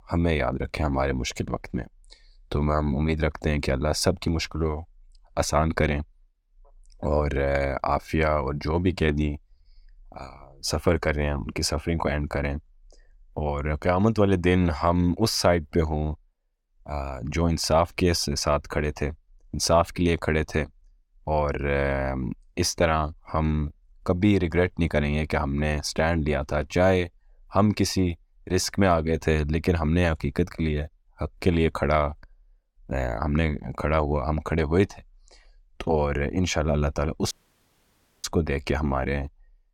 ہمیں یاد رکھیں ہمارے مشکل وقت میں تو میں ہم امید رکھتے ہیں کہ اللہ سب کی مشکلوں آسان کریں اور عافیہ اور جو بھی کہہ دی سفر کر رہے ہیں ان کی سفرنگ کو اینڈ کریں اور قیامت والے دن ہم اس سائڈ پہ ہوں جو انصاف کے ساتھ کھڑے تھے انصاف کے لیے کھڑے تھے اور اس طرح ہم کبھی ریگریٹ نہیں کریں گے کہ ہم نے سٹینڈ لیا تھا چاہے ہم کسی رسک میں آگئے تھے لیکن ہم نے حقیقت کے لیے حق کے لیے کھڑا ہم نے کھڑا ہوا ہم کھڑے ہوئے تھے تو اور ان اللہ تعالیٰ اس کو دیکھ کے ہمارے